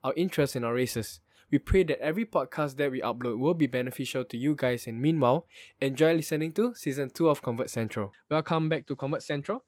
our interests, and our races. We pray that every podcast that we upload will be beneficial to you guys. And meanwhile, enjoy listening to season two of Convert Central. Welcome back to Convert Central.